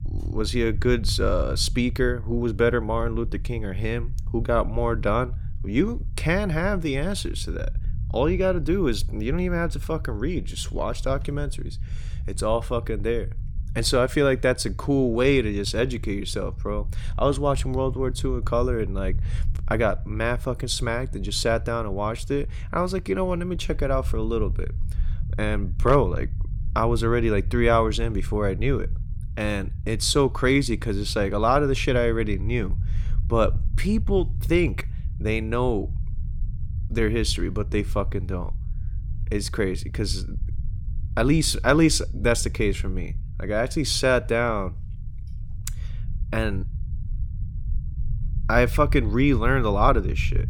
was he a good uh, speaker? Who was better, Martin Luther King or him? Who got more done? You can have the answers to that. All you got to do is you don't even have to fucking read, just watch documentaries. It's all fucking there. And so I feel like that's a cool way to just educate yourself, bro. I was watching World War II in color and like I got mad fucking smacked and just sat down and watched it. And I was like, you know what? Let me check it out for a little bit. And bro, like, I was already like three hours in before I knew it. And it's so crazy because it's like a lot of the shit I already knew. But people think they know their history, but they fucking don't. It's crazy. Cause at least at least that's the case for me. Like, I actually sat down and I fucking relearned a lot of this shit,